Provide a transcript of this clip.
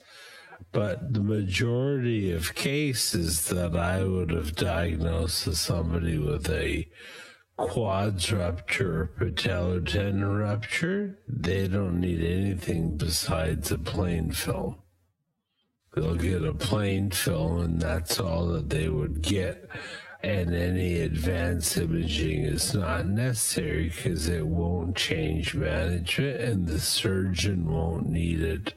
but the majority of cases that I would have diagnosed as somebody with a quad's rupture or patellar tendon rupture, they don't need anything besides a plain film. They'll get a plain film, and that's all that they would get. And any advanced imaging is not necessary because it won't change management, and the surgeon won't need it